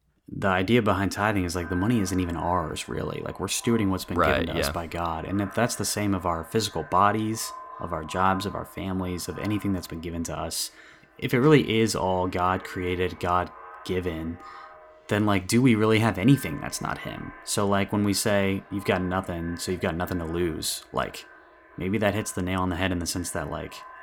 the idea behind tithing is, like, the money isn't even ours, really. Like, we're stewarding what's been right, given to yeah. us by God. And if that's the same of our physical bodies, of our jobs, of our families, of anything that's been given to us, if it really is all God created, God given, then, like, do we really have anything that's not Him? So, like, when we say you've got nothing, so you've got nothing to lose, like, maybe that hits the nail on the head in the sense that like